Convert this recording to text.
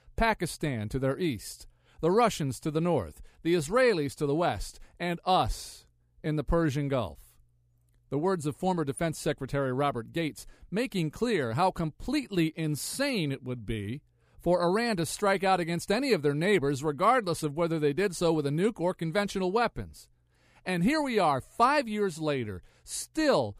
Pakistan to their east, the Russians to the north, the Israelis to the west, and us in the Persian Gulf. The words of former Defense Secretary Robert Gates making clear how completely insane it would be for Iran to strike out against any of their neighbors, regardless of whether they did so with a nuke or conventional weapons. And here we are, five years later, still